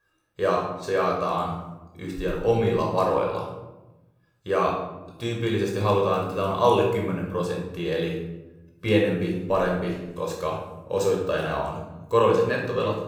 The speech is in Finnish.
ja se jaetaan yhtiön omilla varoilla. Ja tyypillisesti halutaan, että tämä on alle 10 prosenttia, eli pienempi, parempi, koska osoittajana on korolliset nettovelat